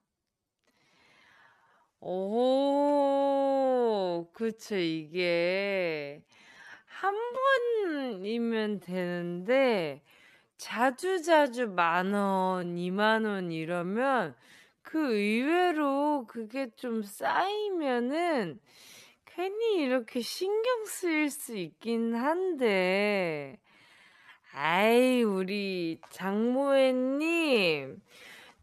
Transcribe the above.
오, 그쵸, 이게. 한 번이면 되는데, 자주자주 자주 만 원, 이만 원, 이러면, 그 의외로 그게 좀 쌓이면은, 괜히 이렇게 신경 쓰일 수 있긴 한데, 아이, 우리 장모님